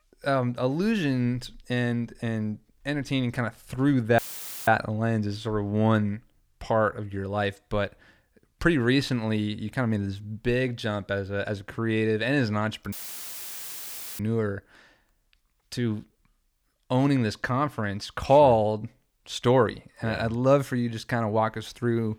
Illusions um, and and entertaining kind of through that lens is sort of one part of your life, but pretty recently you kind of made this big jump as a as a creative and as an entrepreneur to owning this conference called Story. And I'd love for you to just kind of walk us through